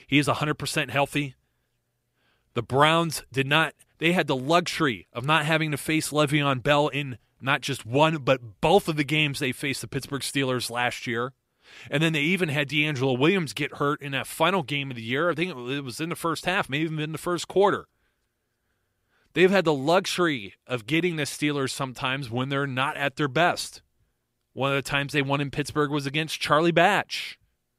He is 100% healthy. The Browns did not, they had the luxury of not having to face Le'Veon Bell in not just one, but both of the games they faced the Pittsburgh Steelers last year. And then they even had D'Angelo Williams get hurt in that final game of the year. I think it was in the first half, maybe even in the first quarter. They've had the luxury of getting the Steelers sometimes when they're not at their best. One of the times they won in Pittsburgh was against Charlie Batch